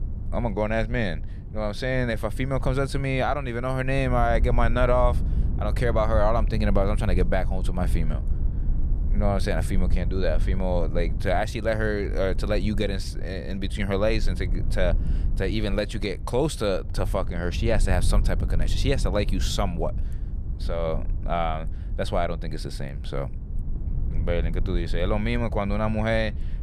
I'm a grown ass man. You know what I'm saying? If a female comes up to me, I don't even know her name. I get my nut off. I don't care about her. All I'm thinking about is I'm trying to get back home to my female. You know what I'm saying? A female can't do that. A female, like, to actually let her, or to let you get in in, in between her legs and to, to to even let you get close to to fucking her, she has to have some type of connection. She has to like you somewhat. So, uh, that's why I don't think it's the same. So, que tú dices, es lo mismo cuando una mujer